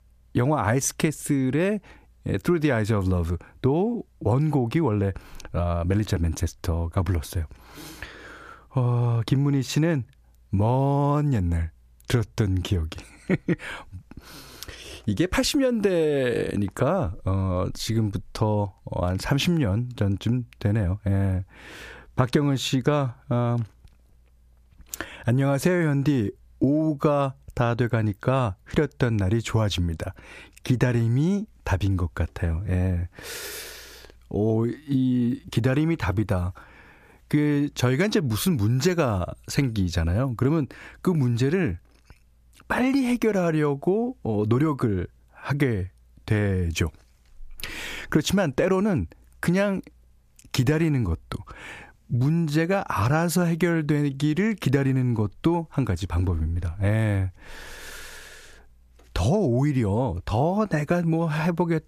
영화 아이스캐슬의 Through the Eyes of l o v e 또 원곡이 원래 멜리타 어, 맨체스터가 불렀어요 어, 김문희 씨는 먼 옛날 들었던 기억이. 이게 80년대니까, 어, 지금부터 어, 한 30년 전쯤 되네요. 예. 박경은 씨가, 어, 안녕하세요, 현디. 오후가 다 돼가니까 흐렸던 날이 좋아집니다. 기다림이 답인 것 같아요. 예. 오이 기다림이 답이다. 그, 저희가 이제 무슨 문제가 생기잖아요. 그러면 그 문제를 빨리 해결하려고 노력을 하게 되죠. 그렇지만 때로는 그냥 기다리는 것도, 문제가 알아서 해결되기를 기다리는 것도 한 가지 방법입니다. 예. 더 오히려 더 내가 뭐